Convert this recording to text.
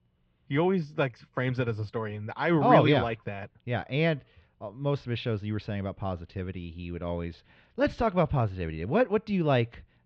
He always like frames it as a story, and I really oh, yeah. like that. Yeah, and uh, most of his shows, that you were saying about positivity, he would always let's talk about positivity. What what do you like?